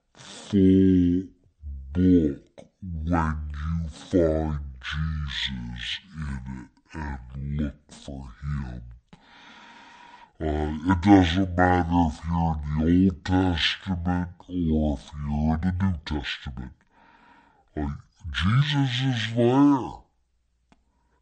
full book when you find Jesus in it and look for Him. Uh, it doesn't matter if you're in the Old Testament or if you're in the New Testament, uh, Jesus is there